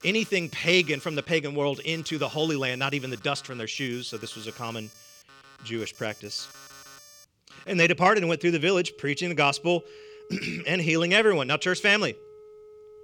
anything pagan from the pagan world into the Holy Land, not even the dust from their shoes. So this was a common Jewish practice. And they departed and went through the village, preaching the gospel and healing everyone. Now, church family